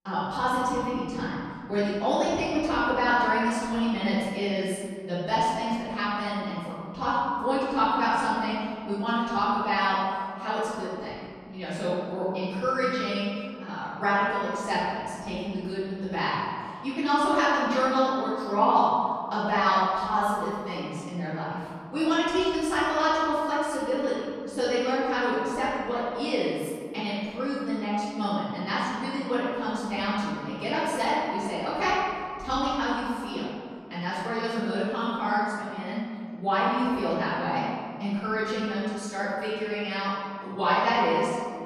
uh, positivity time where the only thing we talk about during this 20 minutes is the best things that happen. And if we're talk- going to talk about something, we want to talk about how it's a good thing. You know, so we're encouraging uh, radical acceptance, taking the good with the bad. You can also have them journal or draw about positive things in their life. We want to teach them psychological flexibility so they learn how to accept what is and improve the next moment. And that's really what it comes down to. When they get upset, we say, okay, tell me how you feel. And that's where those emoticon cards come in. Why do you feel that way? Encouraging them to start figuring out why that is.